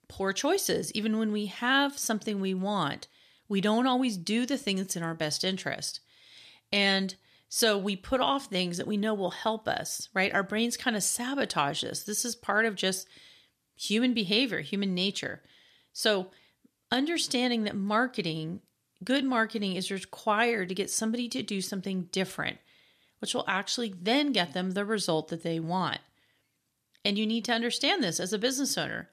poor choices. Even when we have something we want, we don't always do the thing that's in our best interest. And so, we put off things that we know will help us, right? Our brains kind of sabotage this. This is part of just human behavior, human nature. So, understanding that marketing, good marketing, is required to get somebody to do something different, which will actually then get them the result that they want. And you need to understand this as a business owner